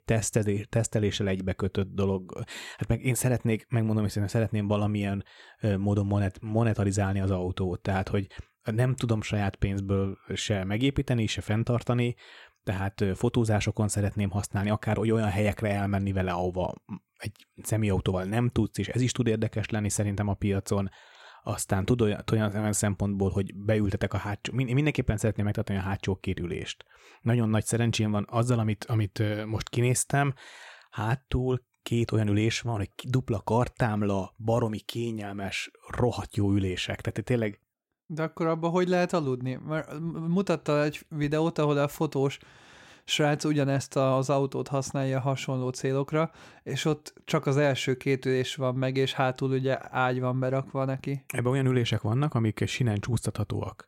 teszteléssel egybekötött dolog. Hát meg én szeretnék, megmondom, is, hogy szeretném valamilyen módon monet, monetarizálni az autót. Tehát, hogy nem tudom saját pénzből se megépíteni, se fenntartani, tehát fotózásokon szeretném használni, akár olyan helyekre elmenni vele, ahova egy személyautóval nem tudsz, és ez is tud érdekes lenni szerintem a piacon. Aztán, tudod, olyan szempontból, hogy beültetek a hátsó. Én mindenképpen szeretném megtartani a hátsó két ülést. Nagyon nagy szerencsém van azzal, amit, amit most kinéztem. Hátul két olyan ülés van, egy dupla kartámla, baromi kényelmes, rohadt jó ülések. Tehát tényleg. De akkor abban hogy lehet aludni? Mert mutatta egy videót, ahol a fotós srác ugyanezt az autót használja hasonló célokra, és ott csak az első két ülés van meg, és hátul ugye ágy van berakva neki. Ebben olyan ülések vannak, amik sinán csúsztathatóak,